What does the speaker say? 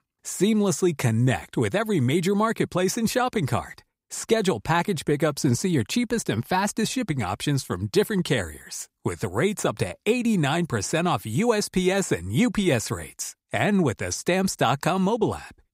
seamlessly connect with every major marketplace and shopping cart. Schedule package pickups and see your cheapest and fastest shipping options from different carriers. With rates up to 89% off USPS and UPS rates. And with the Stamps.com mobile app,